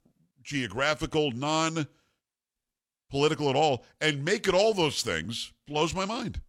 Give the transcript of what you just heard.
geographical, non political at all, and make it all those things blows my mind.